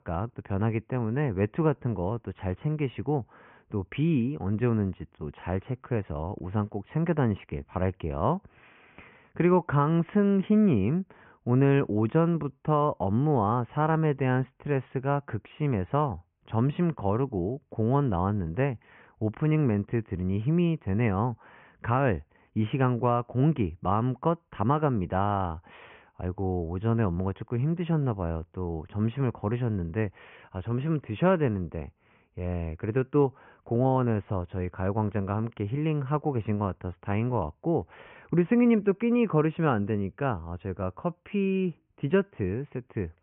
또 변하기 때문에 외투 같은 거또잘 챙기시고 또비 언제 오는지 또잘 체크해서 우산 꼭 챙겨 다니시길 바랄게요. 그리고 강승희 님 오늘 오전부터 업무와 사람에 대한 스트레스가 극심해서 점심 거르고 공원 나왔는데 오프닝 멘트 들으니 힘이 되네요 가을 이 시간과 공기 마음껏 담아갑니다 아이고 오전에 업무가 조금 힘드셨나봐요 또 점심을 거르셨는데 아 점심은 드셔야 되는데 예, 그래도 또 공원에서 저희 가요광장과 함께 힐링하고 계신 것 같아서 다행인 것 같고, 우리 승희님 또 끼니 걸으시면 안 되니까, 저희가 어, 커피 디저트 세트